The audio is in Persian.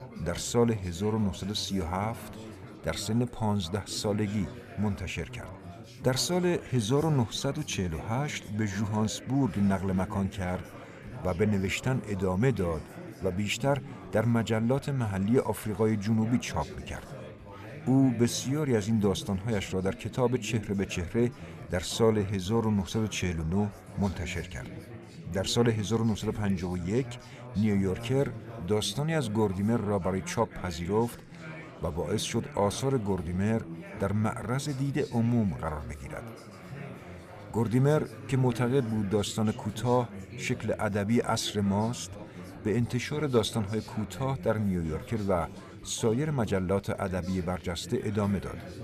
در سال 1937 در سن 15 سالگی منتشر کرد. در سال 1948 به جوهانسبورگ نقل مکان کرد و به نوشتن ادامه داد و بیشتر در مجلات محلی آفریقای جنوبی چاپ میکرد. او بسیاری از این داستانهایش را در کتاب چهره به چهره در سال 1949 منتشر کرد. در سال 1951 نیویورکر داستانی از گردیمر را برای چاپ پذیرفت و باعث شد آثار گردیمر در معرض دید عموم قرار بگیرد. گردیمر که معتقد بود داستان کوتاه شکل ادبی اصر ماست به انتشار داستانهای کوتاه در نیویورکر و سایر مجلات ادبی برجسته ادامه داد.